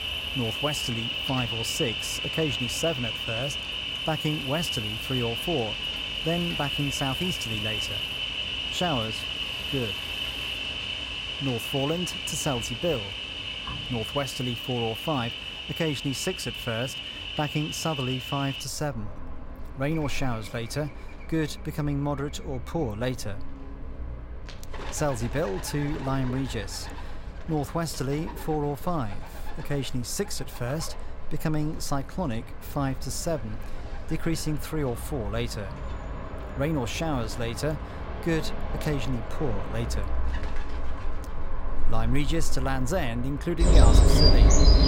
northwesterly 5 or 6 occasionally 7 at first backing westerly 3 or 4 then backing southeasterly later showers good north foreland to Selsey bill Northwesterly four or five, occasionally six at first, backing southerly five to seven, rain or showers later, good becoming moderate or poor later. Selsey Bill to Lyme Regis, northwesterly four or five, occasionally six at first, becoming cyclonic five to seven, decreasing three or four later, rain or showers later, good occasionally poor later. Lime Regis to Land's End, including the Isle of Scilly.